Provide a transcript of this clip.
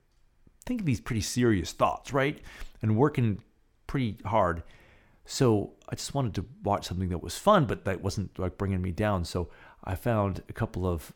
think of these pretty serious thoughts, right? And working pretty hard. So I just wanted to watch something that was fun but that wasn't like bringing me down. So I found a couple of